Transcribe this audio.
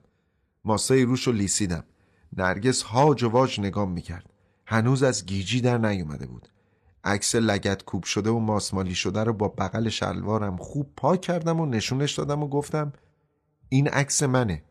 ماستای روش رو لیسیدم نرگس ها جواج نگام میکرد هنوز از گیجی در نیومده بود عکس لگت کوب شده و ماسمالی شده رو با بغل شلوارم خوب پاک کردم و نشونش دادم و گفتم این عکس منه